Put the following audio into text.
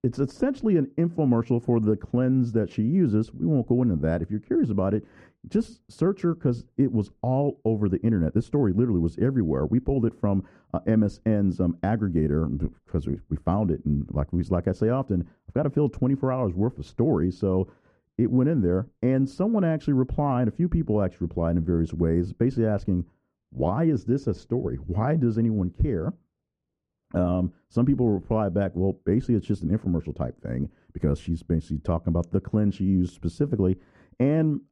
it's essentially an infomercial for the cleanse that she uses. We won't go into that. If you're curious about it, just search her because it was all over the internet. This story literally was everywhere. We pulled it from uh, MSN's um, aggregator because we, we found it. And like we, like I say often, I've got to fill 24 hours worth of stories, so it went in there. And someone actually replied. A few people actually replied in various ways, basically asking, "Why is this a story? Why does anyone care?" Um, some people reply back. Well, basically, it's just an infomercial type thing because she's basically talking about the cleanse she used specifically. And